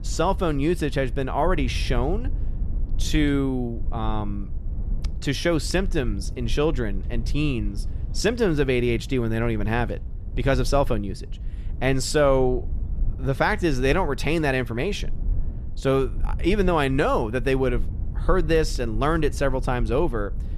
cell phone usage has been already shown to um to show symptoms in children and teens symptoms of ADHD when they don't even have it because of cell phone usage. And so the fact is they don't retain that information. So even though I know that they would have heard this and learned it several times over